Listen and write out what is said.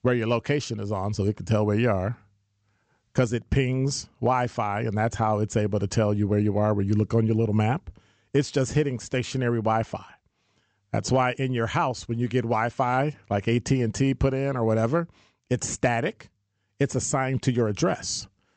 where your location is on so it can tell where you are because it pings Wi Fi, and that's how it's able to tell you where you are, where you look on your little map. It's just hitting stationary Wi Fi. That's why in your house when you get Wi-Fi, like AT&T put in or whatever, it's static. It's assigned to your address.